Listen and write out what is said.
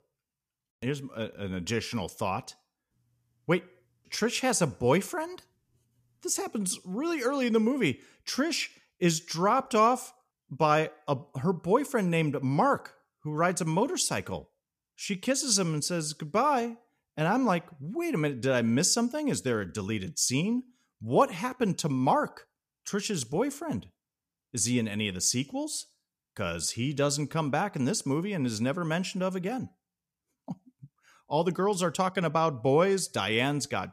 Here's a, an additional thought. Wait, Trish has a boyfriend? This happens really early in the movie. Trish is dropped off by a, her boyfriend named Mark, who rides a motorcycle. She kisses him and says goodbye. And I'm like, wait a minute. Did I miss something? Is there a deleted scene? What happened to Mark, Trish's boyfriend? is he in any of the sequels because he doesn't come back in this movie and is never mentioned of again all the girls are talking about boys diane's got